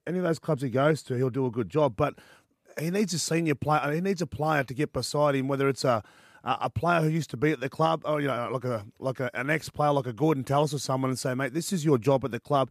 any of those clubs he goes to he'll do a good job but he needs a senior player he needs a player to get beside him whether it's a a player who used to be at the club, or, you know, like, a, like a, an ex player, like a Gordon tell us or someone, and say, mate, this is your job at the club.